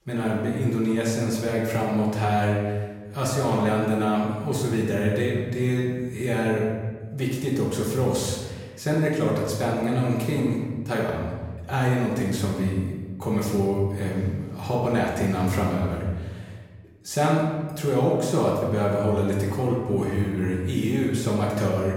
menar Indonesiens väg framåt här, asianländerna och så vidare. Det, det är viktigt också för oss. Sen är det klart att spänningarna omkring Taiwan är ju någonting som vi kommer få eh, ha på näthinnan framöver. Sen tror jag också att vi behöver hålla lite koll på hur EU som aktör